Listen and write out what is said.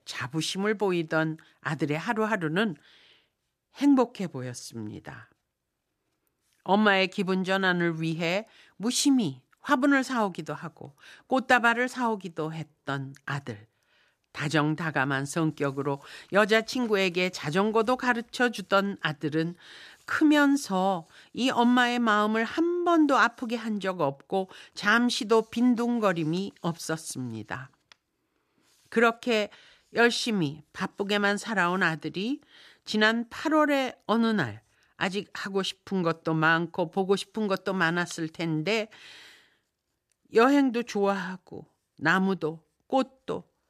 자부심을 보이던 아들의 하루하루는 행복해 보였습니다. 엄마의 기분 전환을 위해 무심히 화분을 사오기도 하고 꽃다발을 사오기도 했던 아들. 다정다감한 성격으로 여자친구에게 자전거도 가르쳐 주던 아들은 크면서 이 엄마의 마음을 한 번도 아프게 한적 없고 잠시도 빈둥거림이 없었습니다. 그렇게 열심히 바쁘게만 살아온 아들이 지난 8월의 어느 날 아직 하고 싶은 것도 많고 보고 싶은 것도 많았을 텐데 여행도 좋아하고 나무도 꽃도